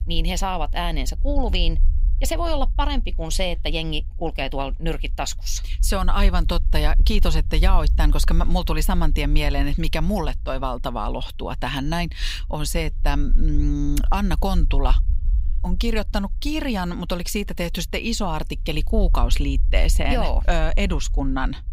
niin he saavat äänensä kuuluviin. Ja se voi olla parempi kuin se, että jengi kulkee tuolla nyrkit taskussa. Se on aivan totta ja kiitos, että jaoit koska mulla tuli saman tien mieleen, että mikä mulle toi valtavaa lohtua tähän näin, on se, että Anna Kontula... On kirjoittanut kirjan, mutta oliko siitä tehty sitten iso artikkeli kuukausliitteeseen eduskunnan